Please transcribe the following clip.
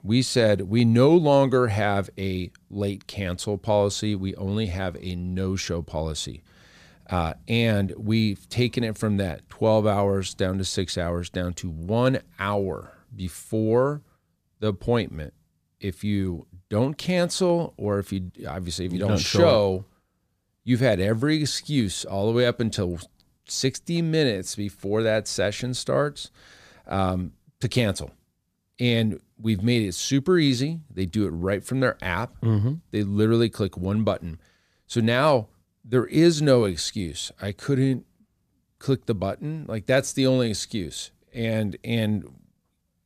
we said we no longer have a late cancel policy we only have a no show policy uh, and we've taken it from that 12 hours down to six hours down to one hour before the appointment if you don't cancel or if you obviously if you You're don't show, show you've had every excuse all the way up until 60 minutes before that session starts um, to cancel and we've made it super easy they do it right from their app mm-hmm. they literally click one button so now there is no excuse i couldn't click the button like that's the only excuse and and